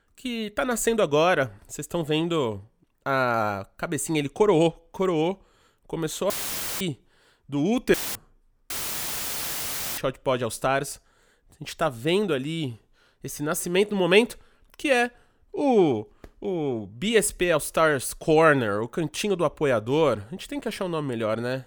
que está nascendo agora, vocês estão vendo a cabecinha ele coroou, coroou, começou sair do útero, Shot Pod All Stars. A gente tá vendo ali esse nascimento no momento que é o, o BSP All Stars Corner, o cantinho do apoiador. A gente tem que achar um nome melhor, né?